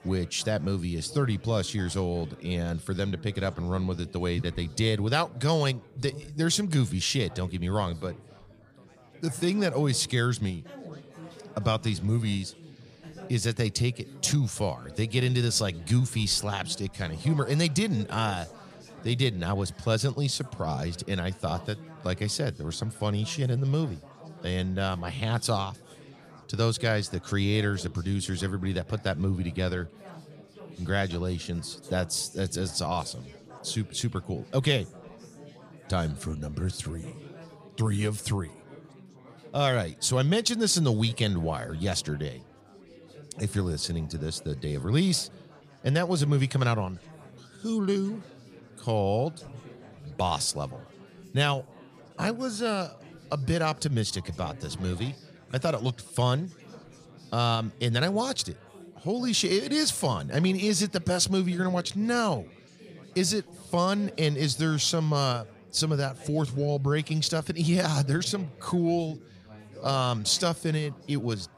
which that movie is 30 plus years old and for them to pick it up and run with it the way that they did without going they, there's some goofy shit, don't get me wrong, but the thing that always scares me about these movies is that they take it too far. They get into this like goofy slapstick kind of humor and they didn't uh they didn't. I was pleasantly surprised, and I thought that, like I said, there was some funny shit in the movie. And uh, my hats off to those guys, the creators, the producers, everybody that put that movie together. Congratulations! That's, that's that's awesome. Super super cool. Okay, time for number three, three of three. All right. So I mentioned this in the weekend wire yesterday. If you're listening to this, the day of release, and that was a movie coming out on Hulu. Called Boss Level. Now, I was uh, a bit optimistic about this movie. I thought it looked fun. Um, and then I watched it. Holy shit, it is fun. I mean, is it the best movie you're gonna watch? No. Is it fun? And is there some uh some of that fourth wall breaking stuff? And yeah, there's some cool um stuff in it. It was